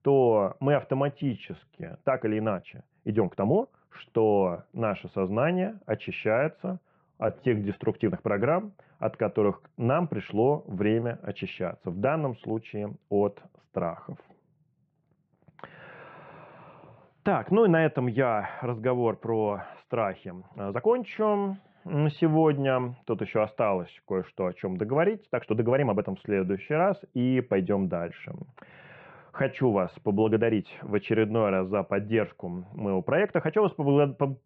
то мы автоматически так или иначе идем к тому, что наше сознание очищается от тех деструктивных программ, от которых нам пришло время очищаться, в данном случае от страхов. Так, ну и на этом я разговор про страхи закончу на сегодня. Тут еще осталось кое-что о чем договорить, так что договорим об этом в следующий раз и пойдем дальше. Хочу вас поблагодарить в очередной раз за поддержку моего проекта. Хочу вас